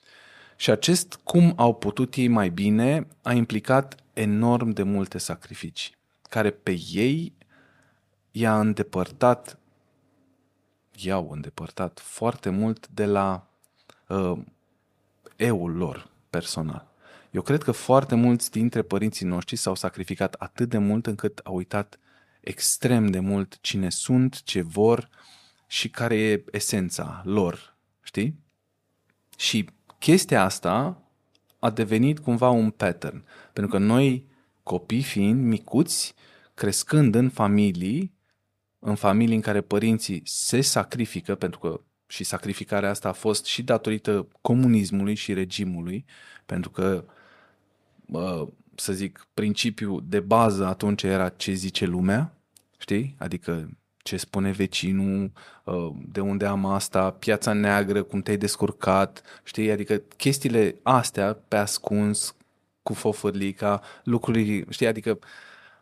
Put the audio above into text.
Și acest cum au putut ei mai bine a implicat enorm de multe sacrificii care pe ei i-a îndepărtat i-au îndepărtat foarte mult de la uh, eul lor personal. Eu cred că foarte mulți dintre părinții noștri s-au sacrificat atât de mult încât au uitat extrem de mult cine sunt, ce vor și care e esența lor, știi? Și chestia asta a devenit cumva un pattern pentru că noi copii fiind micuți, crescând în familii, în familii în care părinții se sacrifică pentru că și sacrificarea asta a fost și datorită comunismului și regimului, pentru că să zic, principiul de bază atunci era ce zice lumea, știi? Adică ce spune vecinul, de unde am asta, piața neagră, cum te-ai descurcat, știi? Adică chestiile astea pe ascuns, cu fofărlica, lucruri, știi, adică